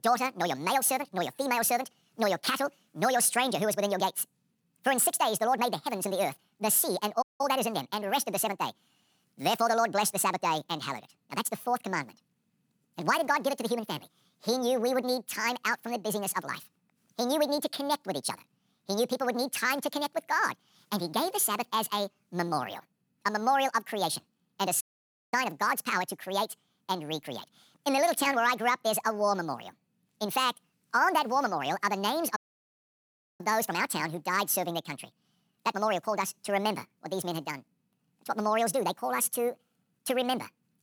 daughter, nor your male servant, nor your female servant, nor your cattle, nor your stranger who is within your gates. For in six days the Lord made the heavens and the earth, the sea and all that is in them, and rested the seventh day. Therefore the Lord blessed the Sabbath day and hallowed it. Now that's the fourth commandment. And why did God give it to the human family? He knew we would need time out from the busyness of life. He knew we'd need to connect with each other. He knew people would need time to connect with God. And He gave the Sabbath as a memorial a memorial of creation and a sign of God's power to create and recreate. In the little town where I grew up, there's a war memorial. In fact, on that war memorial are the names of those from our town who died serving their country that memorial called us to remember what these men had done that's what memorials do they call us to to remember